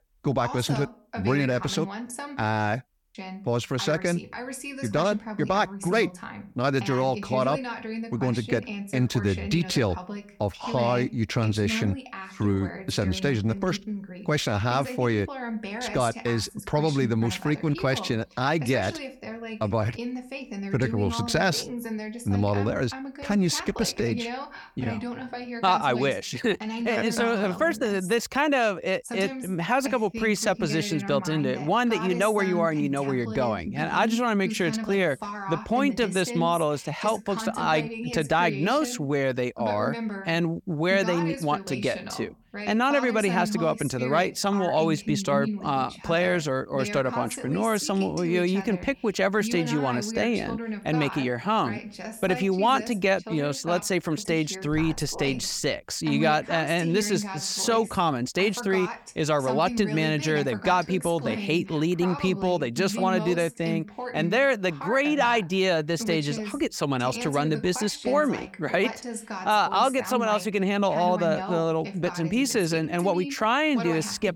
go back listen to it. Brilliant episode. Uh, pause for a second. You've done it. You're back. Great. Now that you're all caught up, we're going to get into the detail of how you transition through the seven stages. And the first question I have for you. Scott is probably the most frequent question I get about predictable success in the model there is, can you skip a stage? Yeah, uh, I wish. and, and so first this kind of it, it has a couple of presuppositions built into it. One that you know where you are and you know where you're going. And I just want to make sure it's clear. The point of this model is to help folks to, to diagnose where they are and where they want to get to. And not everybody has to go up and to the right. Some will always be star uh, players or, or startup entrepreneurs. Some will, you, know, you can pick whichever stage you wanna stay in and make it your home but if you want to get you know so let's say from stage three to stage six you got and this is so common stage three is our reluctant manager they've got people they hate leading people they just right. want to do their thing and they're the great idea at this stage is i'll get someone else to run the business for me right uh, i'll get someone else who can handle all the, the little bits and pieces and and what we try and do is